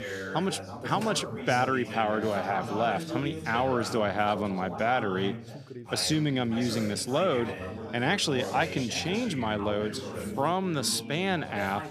How much? How much battery power do I have left? How many hours do I have on my battery? Assuming I'm using this load, and actually, I can change my loads from the span app.